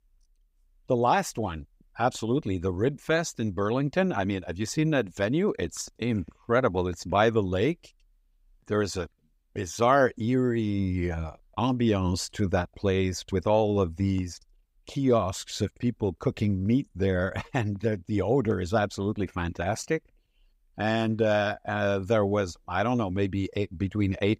The last one, absolutely. The Rib Fest in Burlington. I mean, have you seen that venue? It's incredible. It's by the lake. There is a bizarre, eerie uh, ambiance to that place with all of these kiosks of people cooking meat there and the, the odor is absolutely fantastic and uh, uh, there was I don't know maybe eight, between eight